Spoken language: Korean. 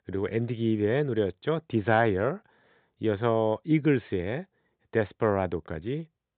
그리고 엔디 기브의 노래였죠, 디자이어. 이어서 이글스의 데스포라도까지